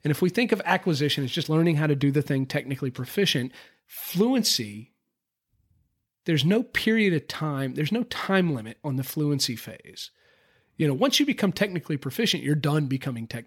And if we think of acquisition as just learning how to do the thing technically proficient, fluency there's no period of time, there's no time limit on the fluency phase. You know, once you become technically proficient, you're done becoming